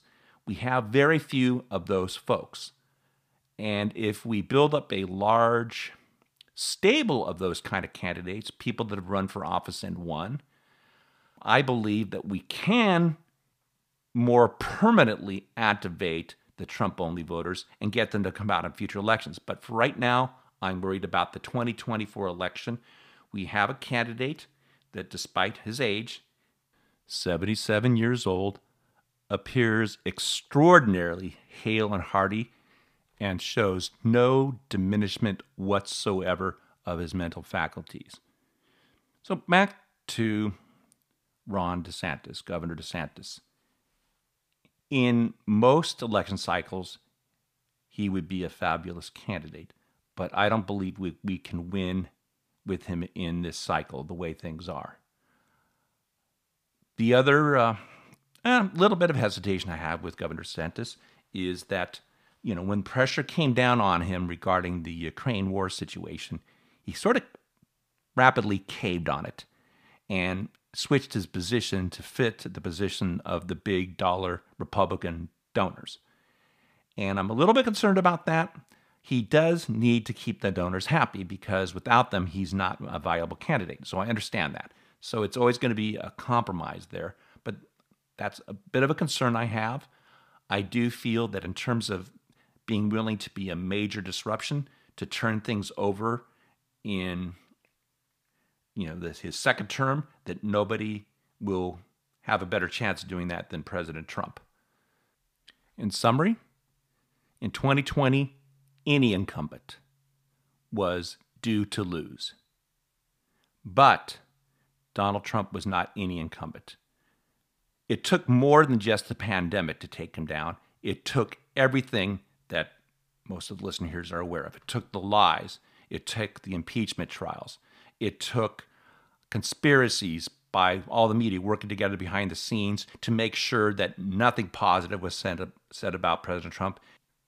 We have very few of those folks. And if we build up a large stable of those kind of candidates, people that have run for office and won, I believe that we can more permanently activate the Trump only voters and get them to come out in future elections. But for right now, I'm worried about the 2024 election. We have a candidate that, despite his age, 77 years old, appears extraordinarily hale and hearty. And shows no diminishment whatsoever of his mental faculties. So, back to Ron DeSantis, Governor DeSantis. In most election cycles, he would be a fabulous candidate, but I don't believe we, we can win with him in this cycle the way things are. The other uh, little bit of hesitation I have with Governor DeSantis is that. You know, when pressure came down on him regarding the Ukraine war situation, he sort of rapidly caved on it and switched his position to fit the position of the big dollar Republican donors. And I'm a little bit concerned about that. He does need to keep the donors happy because without them, he's not a viable candidate. So I understand that. So it's always going to be a compromise there. But that's a bit of a concern I have. I do feel that in terms of, being willing to be a major disruption to turn things over in you know, this, his second term, that nobody will have a better chance of doing that than President Trump. In summary, in 2020, any incumbent was due to lose. But Donald Trump was not any incumbent. It took more than just the pandemic to take him down, it took everything. That most of the listeners are aware of. It took the lies. It took the impeachment trials. It took conspiracies by all the media working together behind the scenes to make sure that nothing positive was said about President Trump